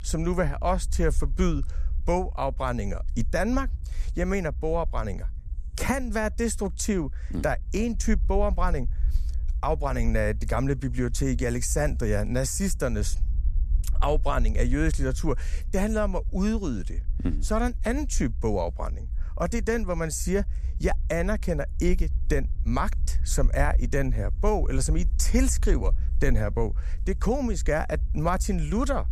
som nu vil have os til at forbyde bogafbrændinger i Danmark. Jeg mener, bogafbrændinger kan være destruktive. Der er én type bogafbrænding, afbrændingen af det gamle bibliotek i Alexandria, nazisternes afbrænding af jødisk litteratur. Det handler om at udrydde det. Mm-hmm. Så er der en anden type bogafbrænding, og det er den, hvor man siger, jeg anerkender ikke den magt, som er i den her bog, eller som I tilskriver den her bog. Det komiske er, at Martin Luther